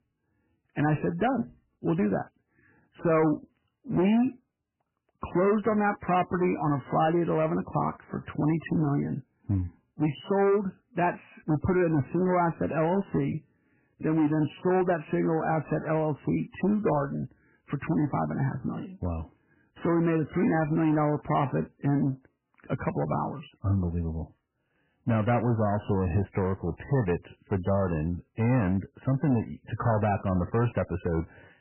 and I said, done, we'll do that." So we closed on that property on a Friday at 11 o'clock for 22 million. Hmm. We sold that we put it in a single asset LLC, then we then sold that single asset LLC to Darden for 25 and a half million Wow. So, we made a $3.5 million profit in a couple of hours. Unbelievable. Now, that was also a historical pivot for Darden and something that to call back on the first episode,